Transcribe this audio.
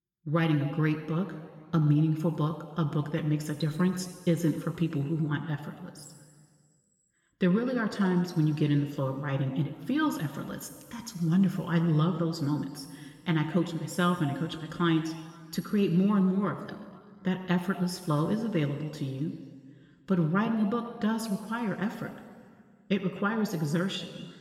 writing a great book. A meaningful book, a book that makes a difference, isn't for people who want effortless. There really are times when you get in the flow of writing and it feels effortless. That's wonderful. I love those moments. And I coach myself and I coach my clients to create more and more of them. That effortless flow is available to you. But writing a book does require effort, it requires exertion,